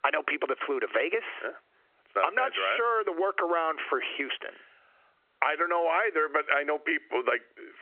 i know people that flew to vegas yeah. not i'm not drive. sure the workaround for houston i don't know either but i know people like